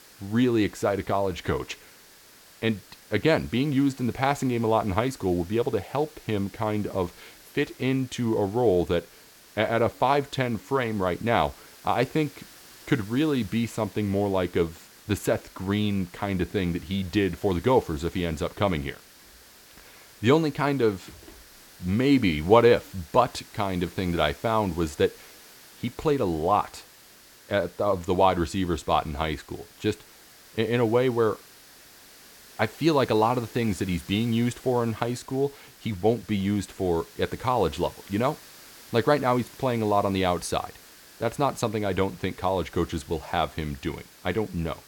really excite a college coach. and again, being used in the passing game a lot in high school will be able to help him kind of fit into a role that at a 510 frame right now, i think could really be something more like of the seth green kind of thing that he did for the gophers if he ends up coming here. the only kind of Maybe, what if, but kind of thing that I found was that he played a lot at the, of the wide receiver spot in high school, just in a way where I feel like a lot of the things that he's being used for in high school, he won't be used for at the college level, you know? Like right now, he's playing a lot on the outside. That's not something I don't think college coaches will have him doing. I don't know.